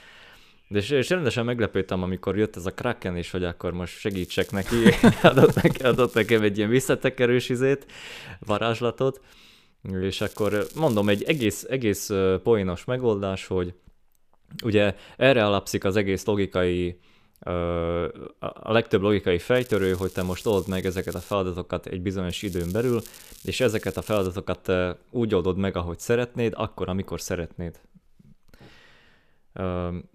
De és, és rendesen meglepődtem, amikor jött ez a Kraken, és hogy akkor most segítsek neki, adott nekem, adott nekem egy ilyen visszatekerős izét, varázslatot, és akkor mondom, egy egész, egész poénos megoldás, hogy ugye erre alapszik az egész logikai, a legtöbb logikai fejtörő, hogy te most old meg ezeket a feladatokat egy bizonyos időn belül, és ezeket a feladatokat te úgy oldod meg, ahogy szeretnéd, akkor, amikor szeretnéd.